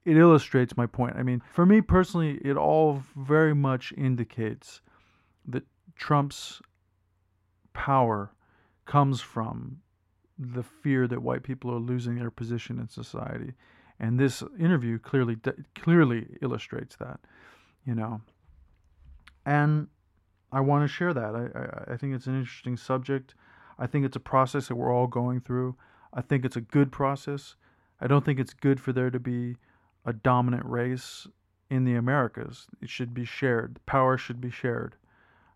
It illustrates my point. I mean, for me personally, it all very much indicates that Trump's power comes from the fear that white people are losing their position in society, and this interview clearly, clearly illustrates that. You know, and I want to share that. I I, I think it's an interesting subject. I think it's a process that we're all going through. I think it's a good process. I don't think it's good for there to be. A dominant race in the Americas. It should be shared. The power should be shared.